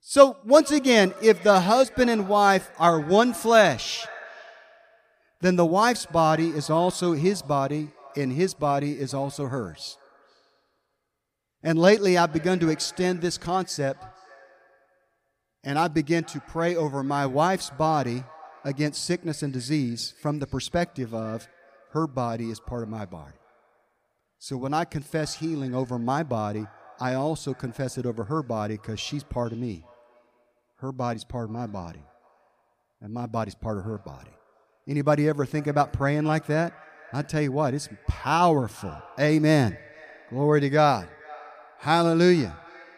So, once again, if the husband and wife are one flesh, then the wife's body is also his body, and his body is also hers. And lately, I've begun to extend this concept and i begin to pray over my wife's body against sickness and disease from the perspective of her body is part of my body so when i confess healing over my body i also confess it over her body cuz she's part of me her body's part of my body and my body's part of her body anybody ever think about praying like that i tell you what it's powerful amen glory to god hallelujah